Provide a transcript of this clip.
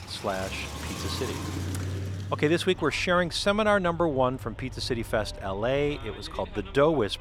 slash pizza city. Okay, this week we're sharing seminar number one from Pizza City Fest LA. It was called The Dough